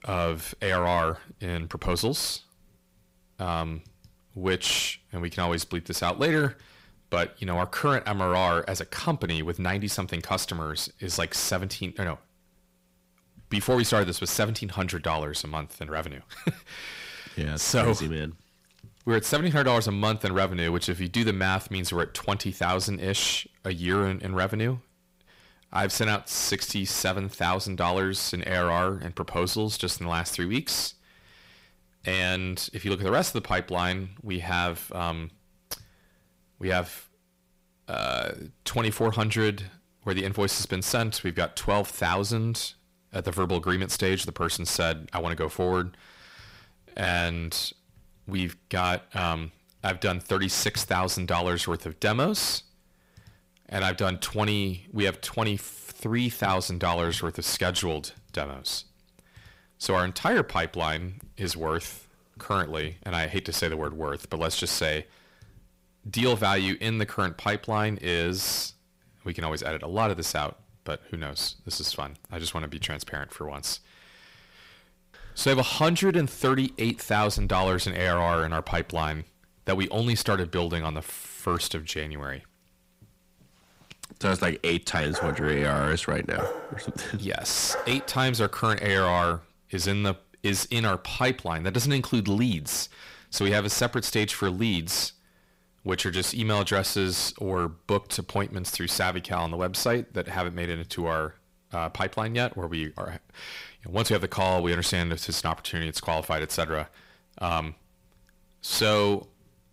of ARR in proposals. Um, which, and we can always bleep this out later, but you know our current MRR as a company with ninety-something customers is like seventeen. Or no. Before we started, this was seventeen hundred dollars a month in revenue. yeah, so crazy man. we're at seventeen hundred dollars a month in revenue, which, if you do the math, means we're at twenty thousand ish a year in, in revenue. I've sent out sixty-seven thousand dollars in ARR and proposals just in the last three weeks, and if you look at the rest of the pipeline, we have um, we have uh, twenty-four hundred where the invoice has been sent. We've got twelve thousand. At the verbal agreement stage, the person said, I want to go forward. And we've got, um, I've done $36,000 worth of demos. And I've done 20, we have $23,000 worth of scheduled demos. So our entire pipeline is worth currently, and I hate to say the word worth, but let's just say deal value in the current pipeline is, we can always edit a lot of this out. But who knows? This is fun. I just want to be transparent for once. So I have one hundred and thirty-eight thousand dollars in ARR in our pipeline that we only started building on the first of January. So that's like eight times what your ARR is right now, or something. Yes, eight times our current ARR is in the is in our pipeline. That doesn't include leads. So we have a separate stage for leads. Which are just email addresses or booked appointments through SavvyCal on the website that haven't made it into our uh, pipeline yet. Where we are, you know, once we have the call, we understand if it's an opportunity, it's qualified, etc. cetera. Um, so,